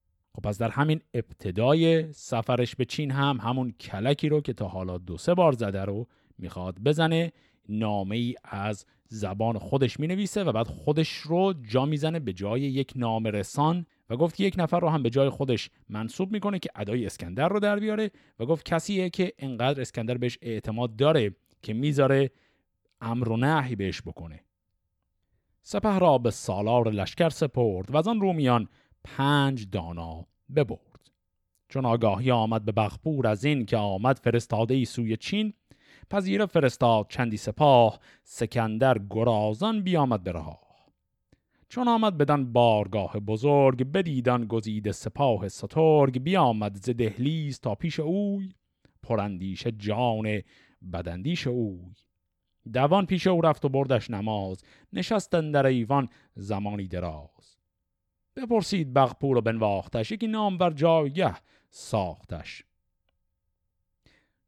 خب در همین ابتدای سفرش به چین هم همون کلکی رو که تا حالا دو سه بار زده رو میخواد بزنه نامه ای از زبان خودش می نویسه و بعد خودش رو جا میزنه به جای یک نام رسان و گفت که یک نفر رو هم به جای خودش منصوب میکنه که ادای اسکندر رو در بیاره و گفت کسیه که انقدر اسکندر بهش اعتماد داره که میذاره امر و نهی بهش بکنه سپه را به سالار لشکر سپرد و از آن رومیان پنج دانا ببرد چون آگاهی آمد به بخپور از این که آمد فرستاده ای سوی چین پذیر فرستاد چندی سپاه سکندر گرازان بیامد به راه چون آمد بدن بارگاه بزرگ بدیدن گزید سپاه سترگ بیامد ز لیز تا پیش اوی پرندیش جان بدندیش اوی دوان پیش او رفت و بردش نماز نشستن در ایوان زمانی دراز بپرسید بغپور و بنواختش یکی نام بر جایه ساختش